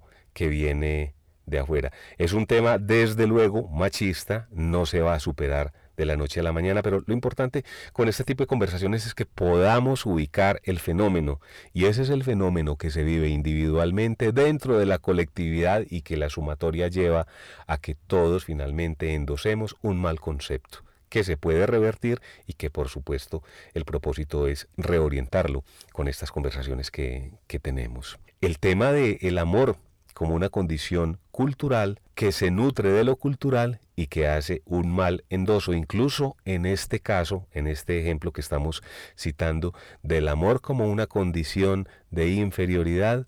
que viene de afuera. Es un tema desde luego machista, no se va a superar de la noche a la mañana, pero lo importante con este tipo de conversaciones es que podamos ubicar el fenómeno y ese es el fenómeno que se vive individualmente dentro de la colectividad y que la sumatoria lleva a que todos finalmente endosemos un mal concepto que se puede revertir y que por supuesto el propósito es reorientarlo con estas conversaciones que, que tenemos. El tema del de amor como una condición cultural, que se nutre de lo cultural y que hace un mal endoso, incluso en este caso, en este ejemplo que estamos citando, del amor como una condición de inferioridad,